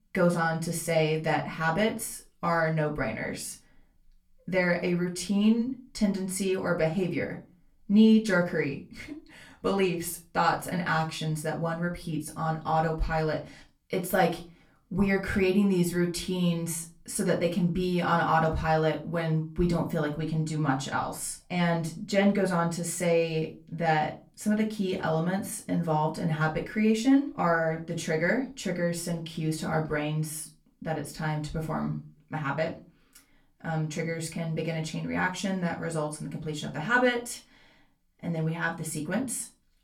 goes on to say that habits Are no brainers. They're a routine, tendency, or behavior, knee jerkery, beliefs, thoughts, and actions that one repeats on autopilot. It's like we are creating these routines so that they can be on autopilot when we don't feel like we can do much else. And Jen goes on to say that some of the key elements involved in habit creation are the trigger. Triggers send cues to our brains that it's time to perform. A habit. Um, triggers can begin a chain reaction that results in the completion of the habit. And then we have the sequence.